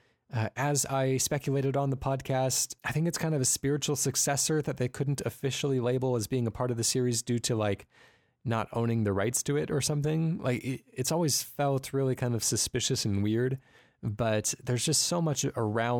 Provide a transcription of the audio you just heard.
as I speculated on the podcast, I think it's kind of a spiritual successor that they couldn't officially label as being a part of the series due to like not owning the rights to it or something. Like it's always felt really kind of suspicious and weird. But there's just so much